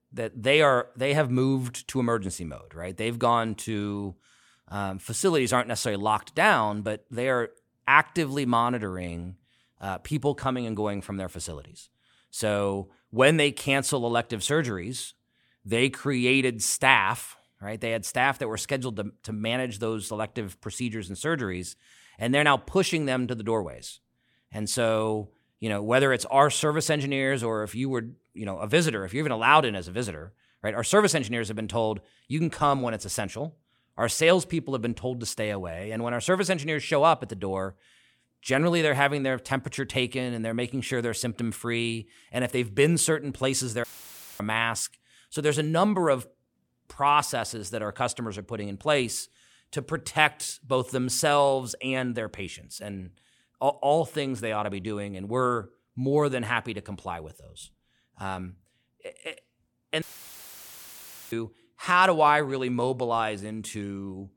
that they, are, they have moved to emergency mode, right? they've gone to um, facilities aren't necessarily locked down, but they are actively monitoring uh, people coming and going from their facilities. So, when they cancel elective surgeries, they created staff, right? They had staff that were scheduled to, to manage those elective procedures and surgeries, and they're now pushing them to the doorways. And so, you know, whether it's our service engineers or if you were, you know, a visitor, if you're even allowed in as a visitor, right? Our service engineers have been told you can come when it's essential. Our salespeople have been told to stay away. And when our service engineers show up at the door, Generally, they're having their temperature taken and they're making sure they're symptom free. And if they've been certain places, they're a mask. So, there's a number of processes that our customers are putting in place to protect both themselves and their patients and all, all things they ought to be doing. And we're more than happy to comply with those. Um, and how do I really mobilize into